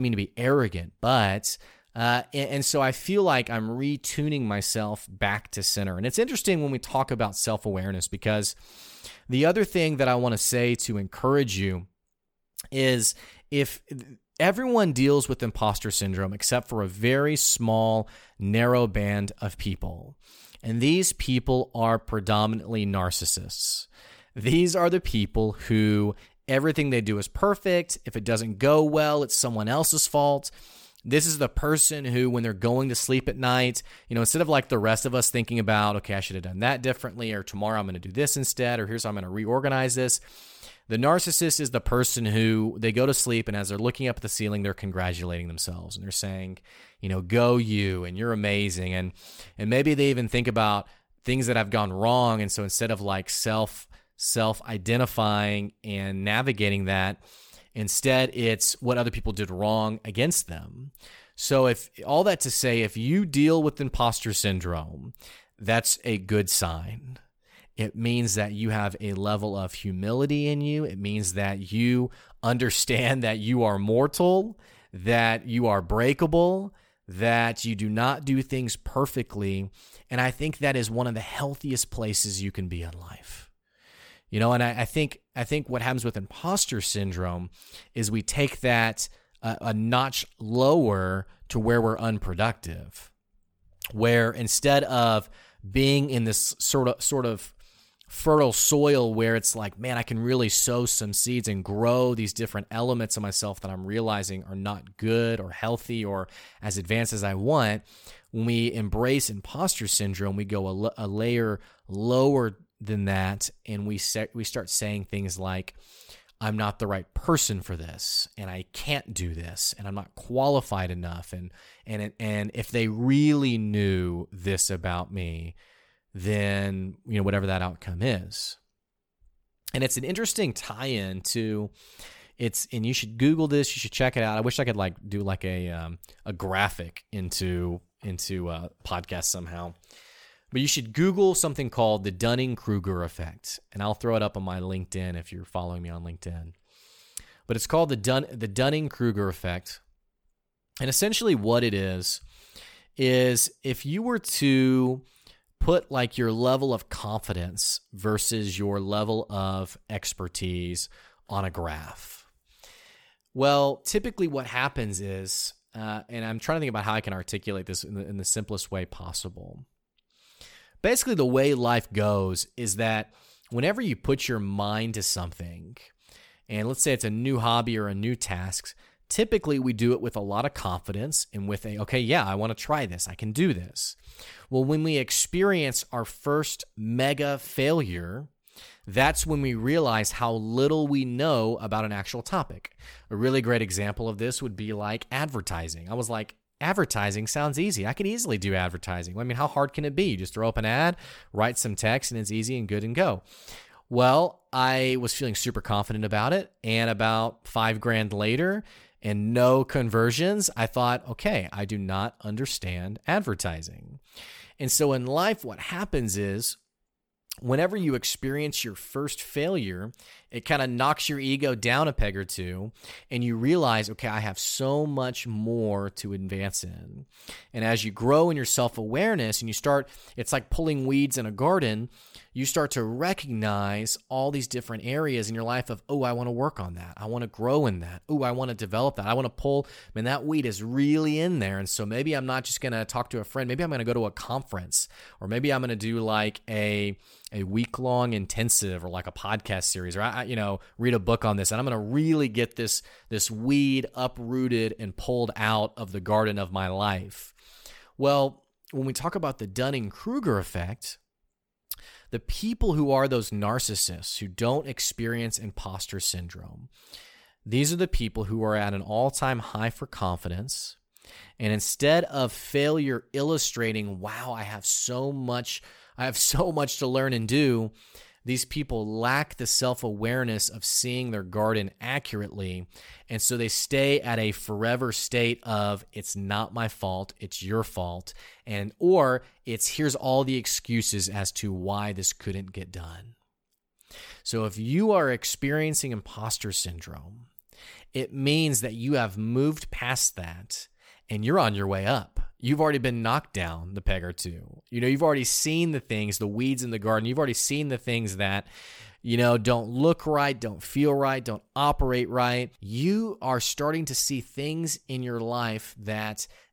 mean to be arrogant, but, uh, and so I feel like I'm retuning myself back to center. And it's interesting when we talk about self awareness, because the other thing that I want to say to encourage you is if, Everyone deals with imposter syndrome except for a very small, narrow band of people. And these people are predominantly narcissists. These are the people who everything they do is perfect. If it doesn't go well, it's someone else's fault. This is the person who, when they're going to sleep at night, you know, instead of like the rest of us thinking about, okay, I should have done that differently, or tomorrow I'm going to do this instead, or here's how I'm going to reorganize this. The narcissist is the person who they go to sleep and as they're looking up at the ceiling they're congratulating themselves and they're saying, you know, go you and you're amazing and and maybe they even think about things that have gone wrong and so instead of like self self identifying and navigating that, instead it's what other people did wrong against them. So if all that to say if you deal with imposter syndrome, that's a good sign. It means that you have a level of humility in you. It means that you understand that you are mortal, that you are breakable, that you do not do things perfectly, and I think that is one of the healthiest places you can be in life. You know, and I, I think I think what happens with imposter syndrome is we take that a, a notch lower to where we're unproductive, where instead of being in this sort of sort of fertile soil where it's like man I can really sow some seeds and grow these different elements of myself that I'm realizing are not good or healthy or as advanced as I want when we embrace imposter syndrome we go a, lo- a layer lower than that and we sa- we start saying things like I'm not the right person for this and I can't do this and I'm not qualified enough and and and if they really knew this about me then you know whatever that outcome is. And it's an interesting tie-in to it's and you should google this, you should check it out. I wish I could like do like a um, a graphic into into a podcast somehow. But you should google something called the Dunning-Kruger effect. And I'll throw it up on my LinkedIn if you're following me on LinkedIn. But it's called the, Dun, the Dunning-Kruger effect. And essentially what it is is if you were to Put like your level of confidence versus your level of expertise on a graph? Well, typically, what happens is, uh, and I'm trying to think about how I can articulate this in the, in the simplest way possible. Basically, the way life goes is that whenever you put your mind to something, and let's say it's a new hobby or a new task. Typically, we do it with a lot of confidence and with a, okay, yeah, I wanna try this. I can do this. Well, when we experience our first mega failure, that's when we realize how little we know about an actual topic. A really great example of this would be like advertising. I was like, advertising sounds easy. I can easily do advertising. Well, I mean, how hard can it be? You just throw up an ad, write some text, and it's easy and good and go. Well, I was feeling super confident about it. And about five grand later, and no conversions, I thought, okay, I do not understand advertising. And so in life, what happens is whenever you experience your first failure, it kind of knocks your ego down a peg or two and you realize, okay, I have so much more to advance in. And as you grow in your self awareness and you start it's like pulling weeds in a garden, you start to recognize all these different areas in your life of, oh, I wanna work on that. I wanna grow in that. Oh, I wanna develop that. I wanna pull I mean, that weed is really in there. And so maybe I'm not just gonna talk to a friend, maybe I'm gonna go to a conference, or maybe I'm gonna do like a a week long intensive or like a podcast series, or I you know read a book on this and I'm going to really get this this weed uprooted and pulled out of the garden of my life. Well, when we talk about the Dunning-Kruger effect, the people who are those narcissists who don't experience imposter syndrome. These are the people who are at an all-time high for confidence and instead of failure illustrating wow, I have so much I have so much to learn and do, these people lack the self awareness of seeing their garden accurately. And so they stay at a forever state of, it's not my fault, it's your fault. And, or, it's here's all the excuses as to why this couldn't get done. So if you are experiencing imposter syndrome, it means that you have moved past that and you're on your way up you've already been knocked down the peg or two. You know, you've already seen the things, the weeds in the garden. You've already seen the things that you know, don't look right, don't feel right, don't operate right. You are starting to see things in your life that